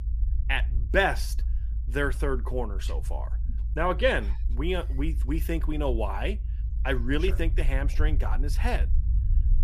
at best, Their third corner so far. Now again, we uh, we we think we know why. I really think the hamstring got in his head.